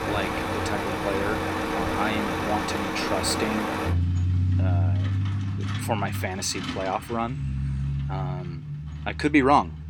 like the type of player I want to be trusting uh, for my fantasy playoff run. Um, I could be wrong.